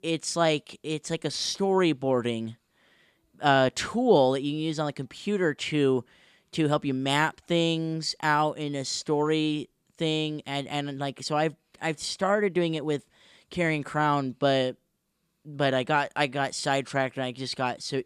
It's like it's like a storyboarding, uh, tool that you can use on the computer to, to help you map things out in a story thing, and and like so. I've I've started doing it with. Carrying Crown, but but I got I got sidetracked and I just got so,